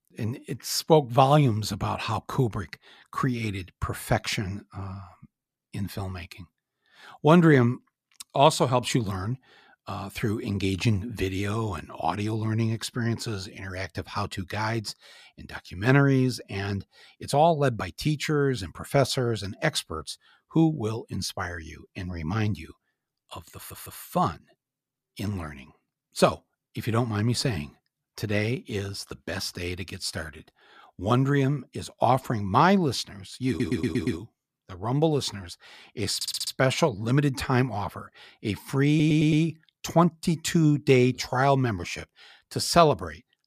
and it spoke volumes about how Kubrick created perfection uh, in filmmaking. Wondrium also helps you learn. Uh, through engaging video and audio learning experiences, interactive how to guides, and documentaries. And it's all led by teachers and professors and experts who will inspire you and remind you of the fun in learning. So, if you don't mind me saying, today is the best day to get started. Wondrium is offering my listeners, you, the Rumble listeners, a special limited time offer, a free 22-day trial membership to celebrate